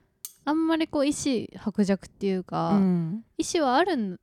うん、あんまりこう意思薄弱っていうか、うん、意思はある